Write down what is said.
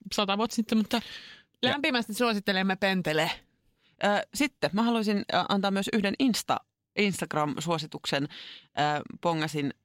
sata vuotta sitten, mutta lämpimästi ja. suosittelemme Pentele. Äh, sitten mä haluaisin antaa myös yhden Insta- Instagram-suosituksen. Äh, pongasin